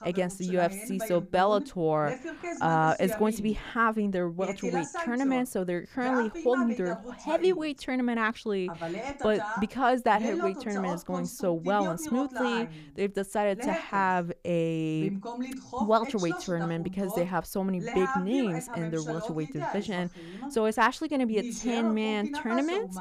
against the UFC. So Bellator uh is going to be having their welterweight tournament. So they're currently holding their heavyweight tournament actually but because that heavyweight tournament is going so well and smoothly they've decided to have a welterweight tournament because they have so many big names in their welterweight division so it's actually going to be a 10-man tournament